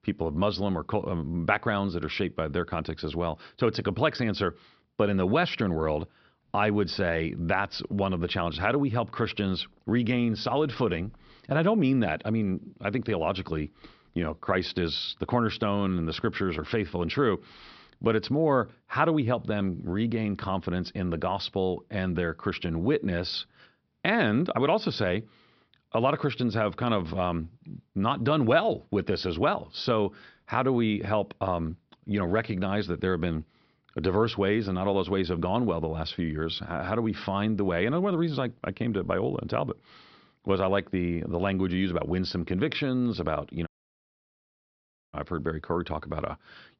people of Muslim or co- backgrounds that are shaped by their context as well. So it's a complex answer. But in the Western world, I would say that's one of the challenges. How do we help Christians regain solid footing— and I don't mean that. I mean, I think theologically, you know, Christ is the cornerstone and the scriptures are faithful and true. But it's more, how do we help them regain confidence in the gospel and their Christian witness? And I would also say a lot of Christians have kind of um, not done well with this as well. So, how do we help, um, you know, recognize that there have been diverse ways and not all those ways have gone well the last few years? How do we find the way? And one of the reasons I, I came to Biola and Talbot. Was I like the the language you use about winsome convictions? About you know, I've heard Barry Curry talk about a